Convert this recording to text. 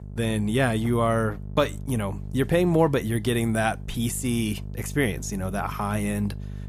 then yeah, you are but you know, you're paying more, but you're getting that PC experience, you know, that high end,